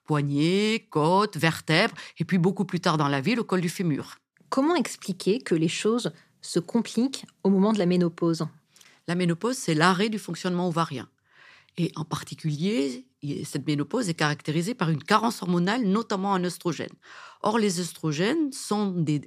poignée, côte, vertèbre, et puis beaucoup plus tard dans la vie, le col du fémur. Comment expliquer que les choses se compliquent au moment de la ménopause La ménopause, c'est l'arrêt du fonctionnement ovarien. Et en particulier... Cette ménopause est caractérisée par une carence hormonale, notamment en œstrogène. Or, les œstrogènes sont des,